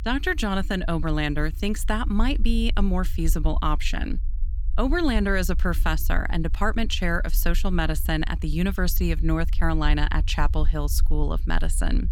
Dr. Jonathan Oberlander thinks that might be a more feasible option. Oberlander is a professor and department chair of social medicine at the University of North Carolina at Chapel Hill School of Medicine.